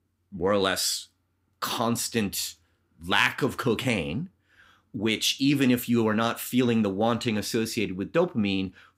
more or less constant lack of cocaine which even if you are not feeling the wanting associated with dopamine